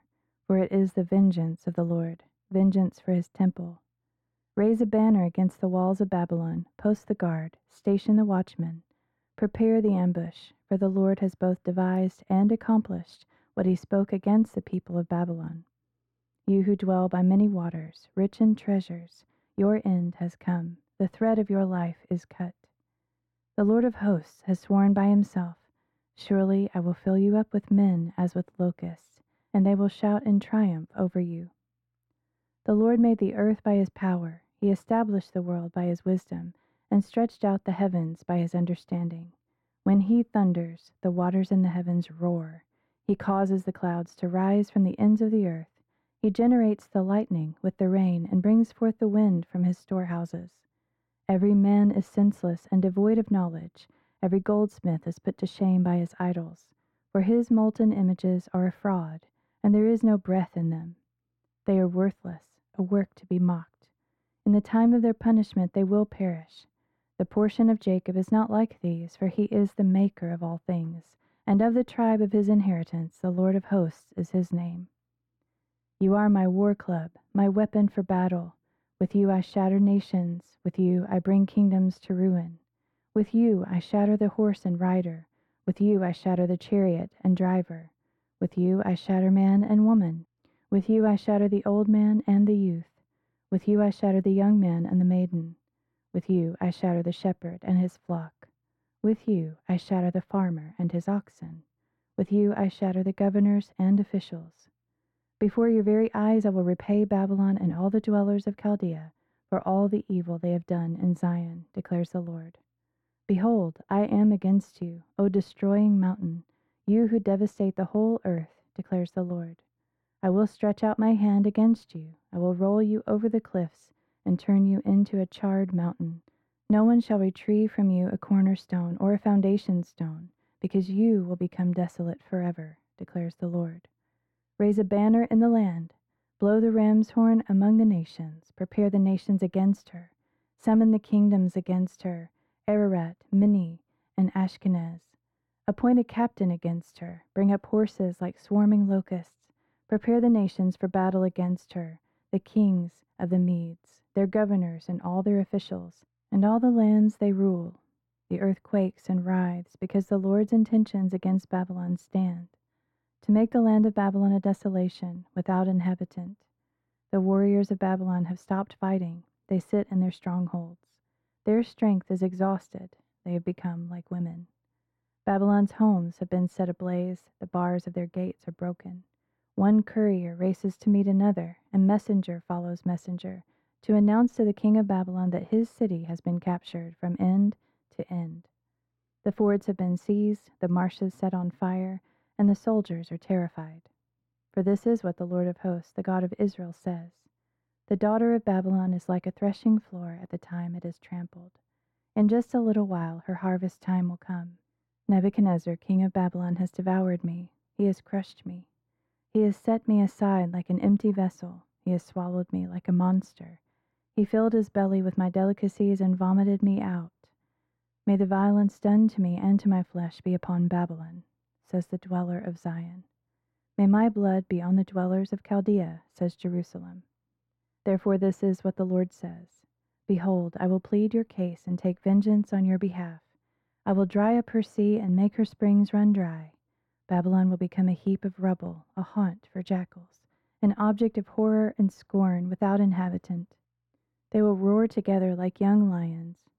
for it is the vengeance of the Lord, vengeance for his temple. Raise a banner against the walls of Babylon, post the guard, station the watchmen, prepare the ambush, for the Lord has both devised and accomplished what he spoke against the people of Babylon. You who dwell by many waters, rich in treasures, your end has come, the thread of your life is cut. The Lord of hosts has sworn by himself Surely I will fill you up with men as with locusts, and they will shout in triumph over you. The Lord made the earth by his power. He established the world by his wisdom, and stretched out the heavens by his understanding. When he thunders, the waters in the heavens roar. He causes the clouds to rise from the ends of the earth. He generates the lightning with the rain, and brings forth the wind from his storehouses. Every man is senseless and devoid of knowledge. Every goldsmith is put to shame by his idols, for his molten images are a fraud, and there is no breath in them. They are worthless, a work to be mocked. In the time of their punishment, they will perish. The portion of Jacob is not like these, for he is the maker of all things, and of the tribe of his inheritance, the Lord of hosts is his name. You are my war club, my weapon for battle. With you I shatter nations, with you I bring kingdoms to ruin. With you I shatter the horse and rider, with you I shatter the chariot and driver, with you I shatter man and woman, with you I shatter the old man and the youth. With you I shatter the young man and the maiden. With you I shatter the shepherd and his flock. With you I shatter the farmer and his oxen. With you I shatter the governors and officials. Before your very eyes I will repay Babylon and all the dwellers of Chaldea for all the evil they have done in Zion, declares the Lord. Behold, I am against you, O destroying mountain, you who devastate the whole earth, declares the Lord. I will stretch out my hand against you. I will roll you over the cliffs and turn you into a charred mountain. No one shall retrieve from you a cornerstone or a foundation stone, because you will become desolate forever, declares the Lord. Raise a banner in the land. Blow the ram's horn among the nations. Prepare the nations against her. Summon the kingdoms against her. Ararat, Minni, and Ashkenaz. Appoint a captain against her. Bring up horses like swarming locusts. Prepare the nations for battle against her, the kings of the Medes, their governors, and all their officials, and all the lands they rule. The earth quakes and writhes because the Lord's intentions against Babylon stand. To make the land of Babylon a desolation, without inhabitant. The warriors of Babylon have stopped fighting, they sit in their strongholds. Their strength is exhausted, they have become like women. Babylon's homes have been set ablaze, the bars of their gates are broken. One courier races to meet another, and messenger follows messenger to announce to the king of Babylon that his city has been captured from end to end. The fords have been seized, the marshes set on fire, and the soldiers are terrified. For this is what the Lord of hosts, the God of Israel, says The daughter of Babylon is like a threshing floor at the time it is trampled. In just a little while, her harvest time will come. Nebuchadnezzar, king of Babylon, has devoured me, he has crushed me. He has set me aside like an empty vessel. He has swallowed me like a monster. He filled his belly with my delicacies and vomited me out. May the violence done to me and to my flesh be upon Babylon, says the dweller of Zion. May my blood be on the dwellers of Chaldea, says Jerusalem. Therefore, this is what the Lord says Behold, I will plead your case and take vengeance on your behalf. I will dry up her sea and make her springs run dry. Babylon will become a heap of rubble, a haunt for jackals, an object of horror and scorn, without inhabitant. They will roar together like young lions,